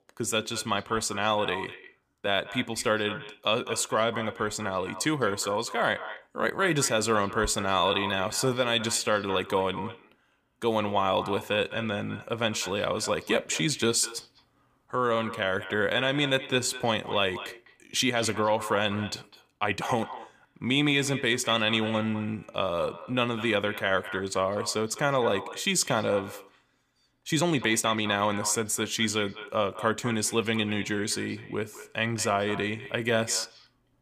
cuz that's just my personality that people started uh, ascribing a personality to her, so I was like, All right. "All right, Ray just has her own personality now." So then I just started like going, going wild with it, and then eventually I was like, "Yep, she's just her own character." And I mean, at this point, like, she has a girlfriend. I don't. Mimi isn't based on anyone. Uh, none of the other characters are. So it's kind of like she's kind of she's only based on me now in the sense that she's a, a cartoonist living in new jersey with anxiety i guess